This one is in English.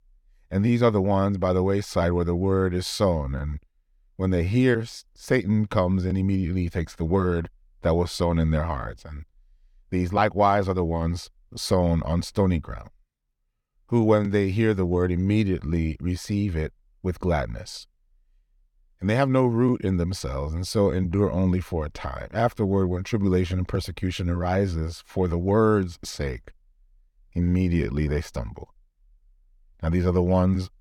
and these are the ones by the wayside where the word is sown. And when they hear, Satan comes and immediately takes the word that was sown in their hearts. And these likewise are the ones sown on stony ground. Who, when they hear the word, immediately receive it with gladness. And they have no root in themselves, and so endure only for a time. Afterward, when tribulation and persecution arises for the word's sake, immediately they stumble. Now, these are the ones